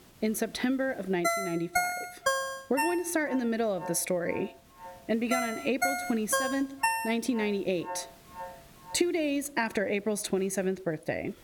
in september of 1995 we're going to start in the middle of the story and begin on april 27th 1998 Two days after April's 27th birthday.